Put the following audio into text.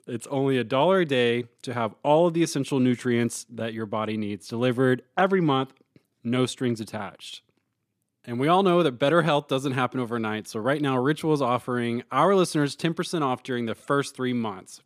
It's only a dollar a day to have all of the essential nutrients that your body needs delivered every month, no strings attached and we all know that better health doesn't happen overnight so right now ritual is offering our listeners 10% off during the first three months